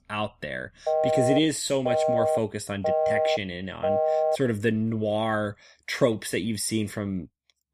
out there because it is so much more focused on detection and on sort of the noir tropes that you've seen from,